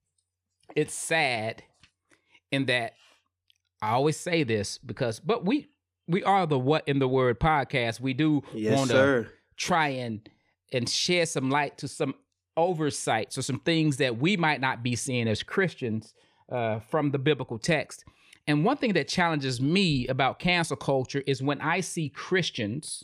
it's sad in that I always say this because but we we are the what in the word podcast we do yes, want to try and and share some light to some oversight so some things that we might not be seeing as Christians uh, from the biblical text and one thing that challenges me about cancel culture is when I see Christians